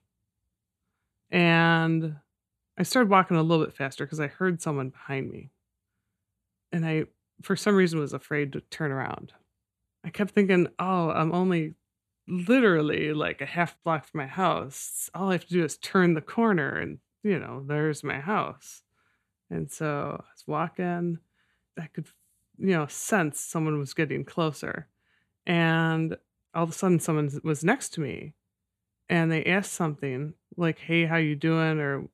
And I started walking a little bit faster because I heard someone behind me. And I for some reason was afraid to turn around. I kept thinking, Oh, I'm only literally like a half block from my house. All I have to do is turn the corner and you know, there's my house. And so I was walking. I could you know sense someone was getting closer and all of a sudden someone was next to me and they asked something like hey how you doing or